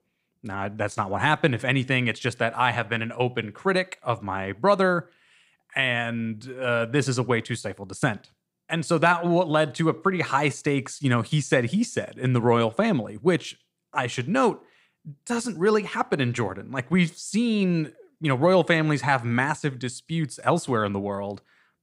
nah, that's not what happened. If anything, it's just that I have been an open critic of my brother. And uh, this is a way to stifle dissent. And so that led to a pretty high stakes, you know, he said, he said in the royal family, which I should note doesn't really happen in Jordan. Like we've seen, you know, royal families have massive disputes elsewhere in the world,